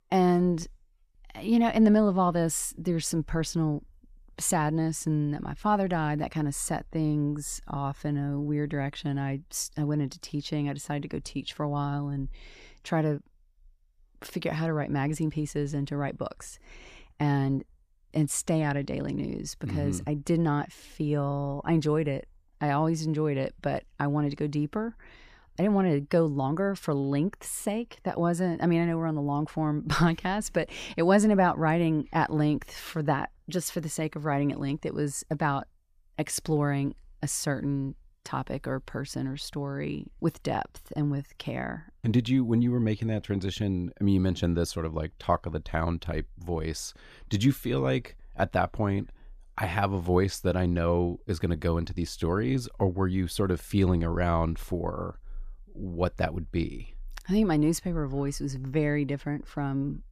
And, you know, in the middle of all this, there's some personal sadness and that my father died that kind of set things off in a weird direction I, I went into teaching I decided to go teach for a while and try to figure out how to write magazine pieces and to write books and and stay out of daily news because mm-hmm. I did not feel I enjoyed it I always enjoyed it but I wanted to go deeper I didn't want to go longer for length's sake. That wasn't, I mean, I know we're on the long form podcast, but it wasn't about writing at length for that, just for the sake of writing at length. It was about exploring a certain topic or person or story with depth and with care. And did you, when you were making that transition, I mean, you mentioned this sort of like talk of the town type voice. Did you feel like at that point, I have a voice that I know is going to go into these stories? Or were you sort of feeling around for, what that would be. I think my newspaper voice was very different from